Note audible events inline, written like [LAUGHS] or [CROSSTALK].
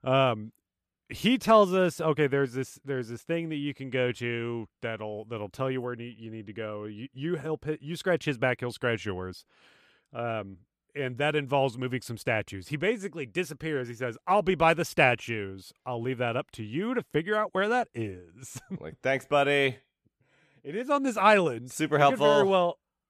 he tells us, okay, there's this there's this thing that you can go to that'll that'll tell you where ne- you need to go. You, you he'll he- you scratch his back, he'll scratch yours. Um, and that involves moving some statues. He basically disappears. He says, I'll be by the statues. I'll leave that up to you to figure out where that is. [LAUGHS] like, thanks, buddy. It is on this island. Super it helpful. Could very well,